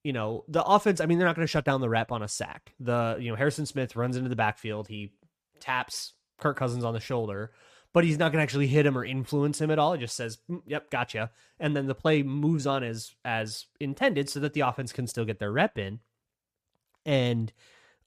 you know, the offense, I mean, they're not going to shut down the rep on a sack. The, you know, Harrison Smith runs into the backfield. He taps Kirk Cousins on the shoulder, but he's not gonna actually hit him or influence him at all. It just says, yep, gotcha. And then the play moves on as, as intended so that the offense can still get their rep in. And,